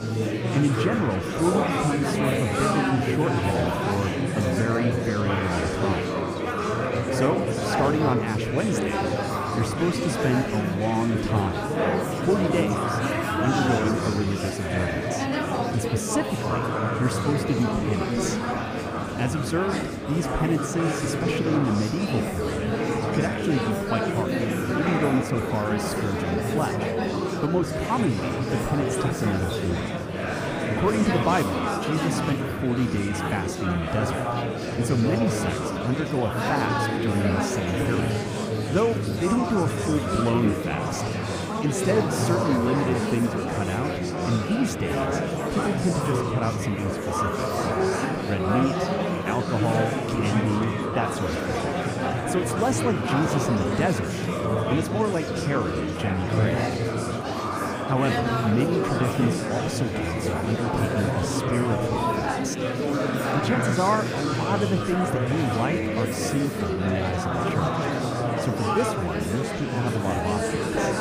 And in general, 40 becomes sort of a biblical shorthand for a very, very long time. So, starting on Ash Wednesday, you're supposed to spend a long time 40 days undergoing a religious observance. And specifically, you're supposed to do penance. As observed, these penances, especially in the medieval period, could actually be quite harsh, even going so far as scourging the flesh. But most commonly, the penance takes another form. According to the Bible, Jesus spent 40 days fasting in the desert, and so many sects undergo a fast during this same period. Though, they don't do a full blown fast. Instead, certain limited things are cut out, and these days, people tend to just cut out something specific red meat. Alcohol, candy, that sort of thing. So it's less like Jesus in the desert, and it's more like Karen at Jenny Craig. However, many traditions also counsel undertaking a spiritual fast. And chances are, a lot of the things that you like are sinful in the eyes of the church. So for this one, most people have a lot of options.